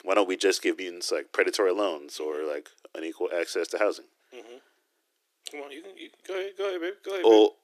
Why don't we just give mutants like predatory loans Mm -hmm. or like unequal access to housing? Mm -hmm. Come on, you can